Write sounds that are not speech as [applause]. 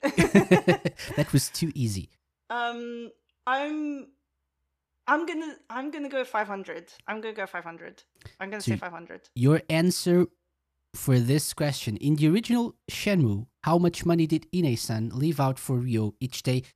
[laughs] [laughs] that was too easy. Um, I'm, I'm gonna, I'm gonna go five hundred. I'm gonna go five hundred. I'm gonna so say five hundred. Your answer. For this question in the original Shenmue, how much money did Ine-san leave out for Rio each day?